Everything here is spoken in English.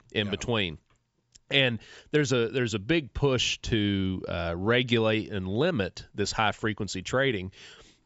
between. And there's a there's a big push to uh, regulate and limit this high frequency trading.